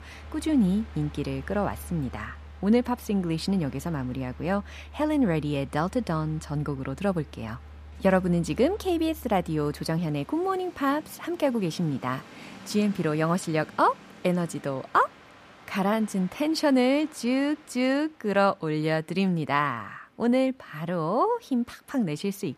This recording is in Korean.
꾸준히 인기를 끌어왔습니다. 오늘 팝싱글리시는 여기서 마무리하고요. 헬렌 레디의 델타던 전곡으로 들어볼게요. 여러분은 지금 KBS 라디오 조정현의 굿모닝 팝스 함께하고 계십니다. GMP로 영어 실력 업, 에너지도 업, 가라앉은 텐션을 쭉쭉 끌어올려 드립니다. 오늘 바로 힘 팍팍 내실 수